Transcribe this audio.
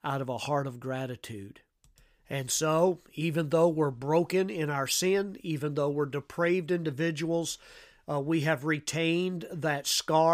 out of a heart of gratitude. And so even though we're broken in our sin, even though we're depraved individuals, uh, we have retained that